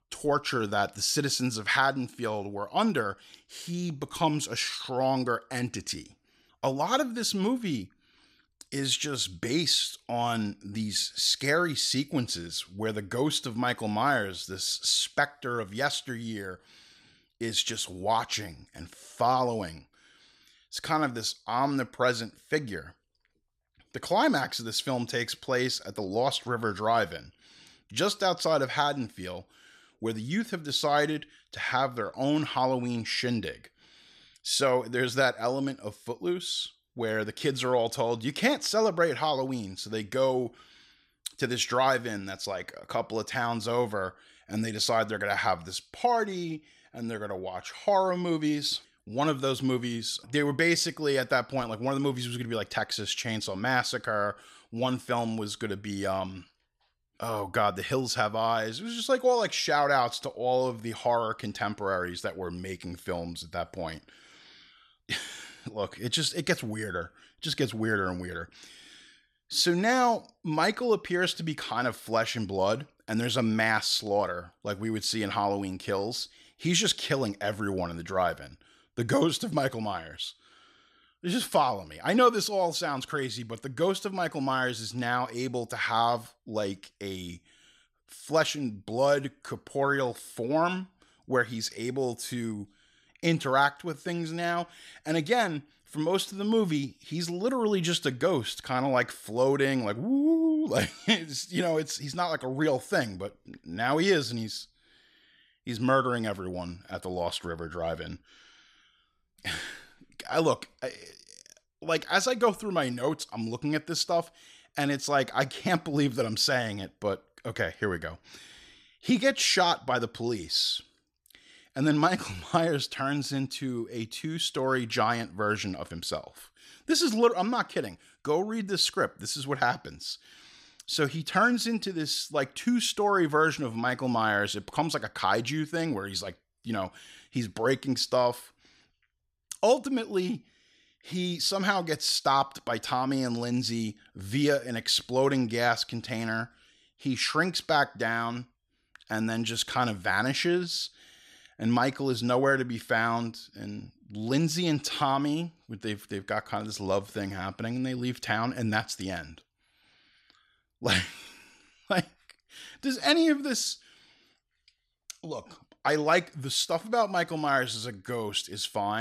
torture that the citizens of Haddonfield were under, he becomes a stronger entity. A lot of this movie is just based on these scary sequences where the ghost of Michael Myers, this specter of yesteryear, is just watching and following. It's kind of this omnipresent figure. The climax of this film takes place at the Lost River Drive In, just outside of Haddonfield, where the youth have decided to have their own Halloween shindig. So there's that element of Footloose where the kids are all told, you can't celebrate Halloween. So they go to this drive in that's like a couple of towns over and they decide they're going to have this party. And they're gonna watch horror movies. One of those movies, they were basically at that point, like one of the movies was gonna be like Texas Chainsaw Massacre. One film was gonna be um Oh god, the Hills Have Eyes. It was just like all like shout outs to all of the horror contemporaries that were making films at that point. Look, it just it gets weirder. It just gets weirder and weirder. So now Michael appears to be kind of flesh and blood, and there's a mass slaughter, like we would see in Halloween Kills. He's just killing everyone in the drive-in. The ghost of Michael Myers. Just follow me. I know this all sounds crazy, but the ghost of Michael Myers is now able to have like a flesh and blood corporeal form where he's able to interact with things now. And again, for most of the movie, he's literally just a ghost, kind of like floating, like woo, like you know, it's he's not like a real thing, but now he is, and he's he's murdering everyone at the lost river drive-in i look I, like as i go through my notes i'm looking at this stuff and it's like i can't believe that i'm saying it but okay here we go he gets shot by the police and then michael myers turns into a two-story giant version of himself this is literally i'm not kidding go read the script this is what happens so he turns into this like two story version of Michael Myers. It becomes like a kaiju thing where he's like, you know, he's breaking stuff. Ultimately, he somehow gets stopped by Tommy and Lindsay via an exploding gas container. He shrinks back down and then just kind of vanishes. And Michael is nowhere to be found. And Lindsay and Tommy, they've, they've got kind of this love thing happening and they leave town. And that's the end. Like like, does any of this look, I like the stuff about Michael Myers as a ghost is